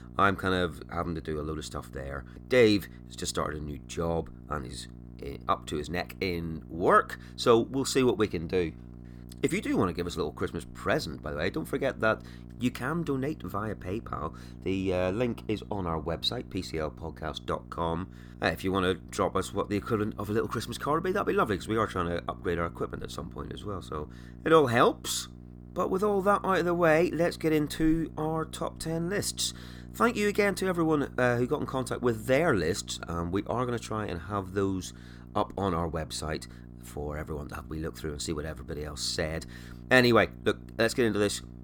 I'm kind of having to do a load of stuff there. Dave has just started a new job and he's in, up to his neck in work, so we'll see what we can do. If you do want to give us a little Christmas present, by the way, don't forget that you can donate via PayPal. The uh, link is on our website, pclpodcast.com. Uh, if you want to drop us what the equivalent of a little Christmas card be, that'd be lovely because we are trying to upgrade our equipment at some point as well, so it all helps. But with all that out of the way, let's get into our top 10 lists. Thank you again to everyone uh, who got in contact with their lists. Um, we are going to try and have those up on our website for everyone to have a look through and see what everybody else said. Anyway, look, let's get into this.